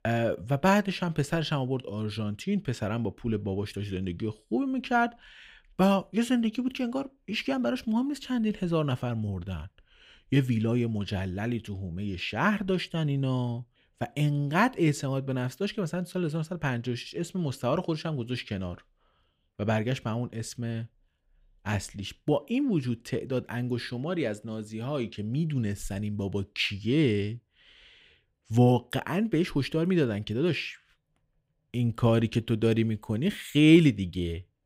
و بعدش هم پسرش هم آورد آرژانتین پسرم با پول باباش داشت زندگی خوبی میکرد و یه زندگی بود که انگار هیچ براش مهم نیست چندین هزار نفر مردن یه ویلای مجللی تو حومه شهر داشتن اینا و انقدر اعتماد به نفس داشت که مثلا سال 1956 اسم مستعار خودش هم گذاشت کنار و برگشت به اون اسم اصلیش با این وجود تعداد انگ شماری از نازی هایی که میدونستن این بابا کیه واقعا بهش هشدار میدادن که داداش این کاری که تو داری میکنی خیلی دیگه